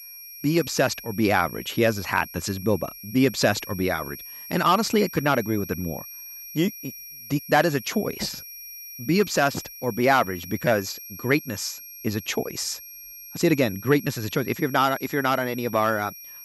be obsessed or be average. He has his hat that says Bilba: be obsessed or be average. And honestly, I could not agree with it more. You, that is a choice: be obsessed or be average. Because greatness is a choice. I say it again: greatness is a choice. If you're not if you're not on any of our uh,